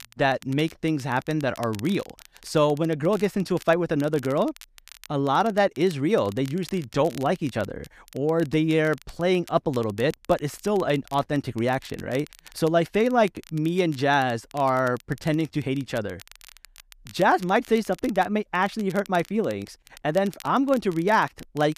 that make things happen that are real so when a girl gets into a fight with another girl, a lot of that is real they usually don't like each other or they are playing up a little bit but it's still an authentic reaction right so like they like me and jazz are pretending to hate each other Jazz might say something that may actually hurt my feelings and then I'm going to react